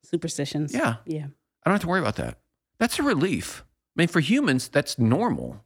superstitions. Yeah, yeah. I don't have to worry about that. That's a relief. I mean, for humans, that's normal